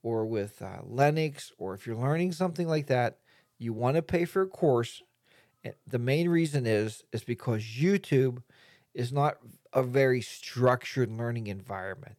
or with uh, Linux, or if you're learning something like that. You want to pay for a course, and the main reason is is because YouTube is not a very structured learning